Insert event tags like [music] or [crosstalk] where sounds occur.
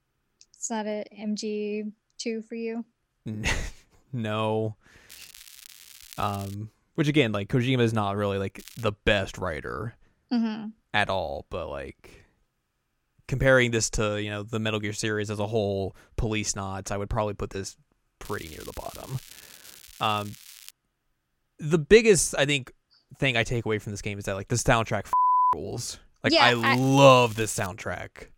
is that an MG2 for you? N- [laughs] no. Um Which, again, like, Kojima is not really, like, the best writer mm-hmm. at all, but, like... Comparing this to, you know, the Metal Gear series as a whole, police knots, I would probably put this pretty near the bottom. Um, the biggest, I think, thing I take away from this game is that like the soundtrack f- rules. Like yeah, I, I love this soundtrack.